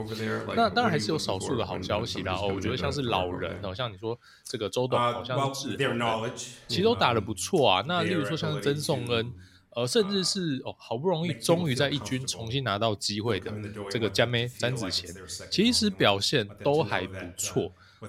。那当然还是有少数的好消息啦。哦，我觉得像是老人好像你说这个周董好像是志豪等人，其实都打得不错啊。那例如说像是曾颂恩。呃，甚至是哦，好不容易终于在一军重新拿到机会的这个江美詹子贤，其实表现都还不错